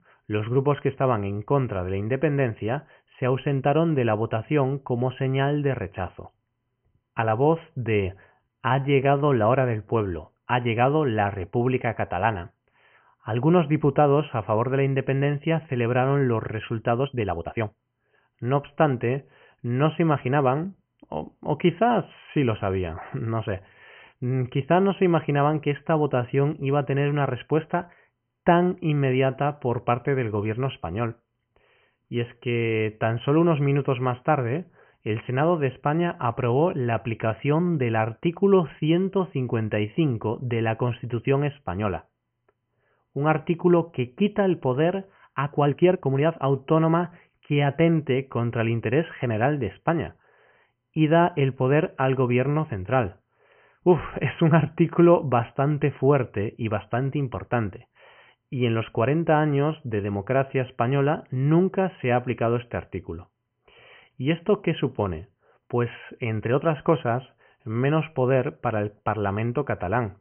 los grupos que estaban en contra de la independencia, se ausentaron de la votación como señal de rechazo. A la voz de ha llegado la hora del pueblo, ha llegado la República Catalana. Algunos diputados a favor de la independencia celebraron los resultados de la votación. No obstante, no se imaginaban o, o quizás sí lo sabían, no sé. Quizá no se imaginaban que esta votación iba a tener una respuesta tan inmediata por parte del Gobierno español. Y es que tan solo unos minutos más tarde, el Senado de España aprobó la aplicación del artículo 155 de la Constitución española. Un artículo que quita el poder a cualquier comunidad autónoma que atente contra el interés general de España y da el poder al Gobierno central. Uf, es un artículo bastante fuerte y bastante importante. Y en los 40 años de democracia española nunca se ha aplicado este artículo. ¿Y esto qué supone? Pues, entre otras cosas, menos poder para el Parlamento catalán,